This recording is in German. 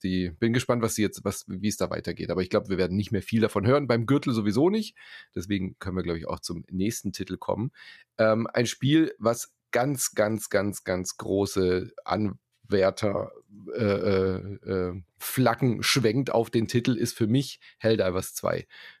die, bin gespannt, wie es da weitergeht. Aber ich glaube, wir werden nicht mehr viel davon hören. Beim Gürtel sowieso nicht. Deswegen können wir, glaube ich, auch zum nächsten Titel kommen. Ähm, ein Spiel, was ganz, ganz, ganz, ganz große Anwärter äh, äh, äh, Flacken schwenkt auf den Titel, ist für mich Hell Divers 2.